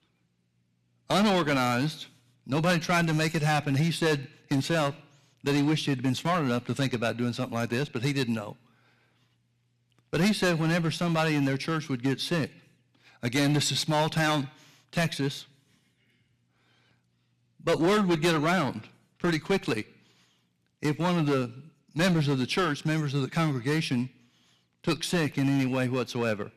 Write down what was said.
unorganized, nobody tried to make it happen. He said himself that he wished he'd been smart enough to think about doing something like this, but he didn't know. But he said, whenever somebody in their church would get sick, again, this is small town Texas, but word would get around pretty quickly if one of the members of the church members of the congregation took sick in any way whatsoever